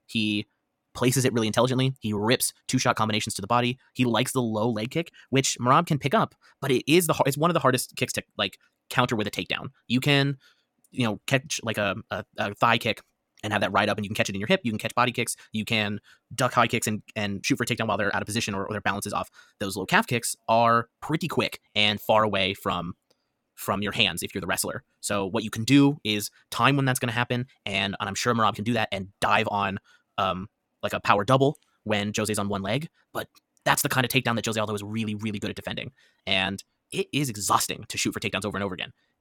he places it really intelligently he rips two shot combinations to the body he likes the low leg kick which Marab can pick up but it is the har- it's one of the hardest kicks to like counter with a takedown you can you know catch like a, a a thigh kick and have that ride up and you can catch it in your hip you can catch body kicks you can duck high kicks and and shoot for a takedown while they're out of position or, or their balance is off those low calf kicks are pretty quick and far away from from your hands if you're the wrestler so what you can do is time when that's going to happen and and i'm sure marab can do that and dive on um like a power double when jose's on one leg but that's the kind of takedown that Jose Aldo is really, really good at defending. And it is exhausting to shoot for takedowns over and over again.